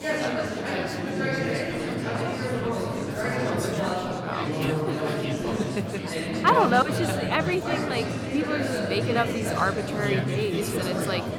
oh, yeah, I don't think anybody knows what the hell they're talking about. well. I don't know, it's just everything like people are just making up these arbitrary days, and it's like,